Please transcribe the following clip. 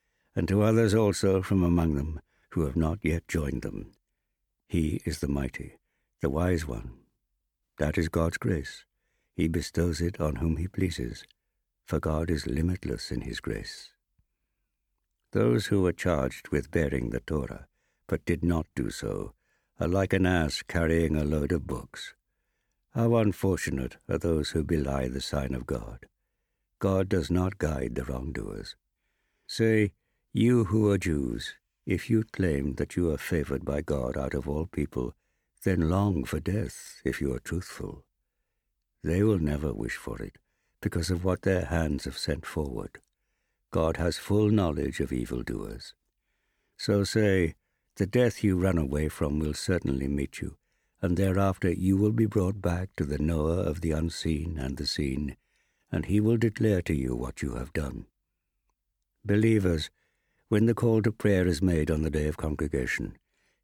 and to others also from among them who have not yet joined them. He is the mighty, the wise one. That is God's grace. He bestows it on whom he pleases, for God is limitless in his grace. Those who were charged with bearing the Torah, but did not do so, are like an ass carrying a load of books. How unfortunate are those who belie the sign of God. God does not guide the wrongdoers. Say, You who are Jews, if you claim that you are favoured by God out of all people, then long for death if you are truthful. They will never wish for it because of what their hands have sent forward. God has full knowledge of evildoers. So say, the death you run away from will certainly meet you, and thereafter you will be brought back to the knower of the unseen and the seen, and he will declare to you what you have done. Believers, when the call to prayer is made on the day of congregation,